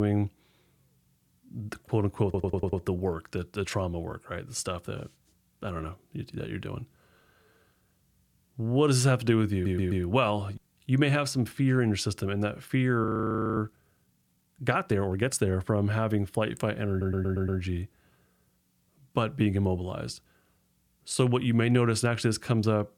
the quote unquote the work, the the trauma work, right? The stuff that I don't know that you're doing. What does this have to do with you? Well, you may have some fear in your system, and that fear got there or gets there from having flight fight energy, but being immobilized. So what you may notice, and actually this comes up,